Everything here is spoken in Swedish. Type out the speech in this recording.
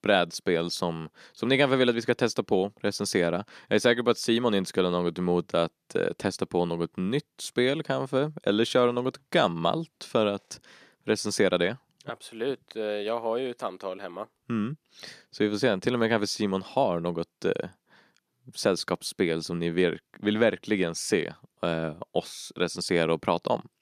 brädspel som, som ni kanske vill att vi ska testa på, recensera. Jag är säker på att Simon inte skulle ha något emot att uh, testa på något nytt spel kanske, eller köra något gammalt för att recensera det? Absolut, jag har ju ett antal hemma. Mm. Så vi får se, till och med kanske Simon har något eh, sällskapsspel som ni verk- vill verkligen se eh, oss recensera och prata om.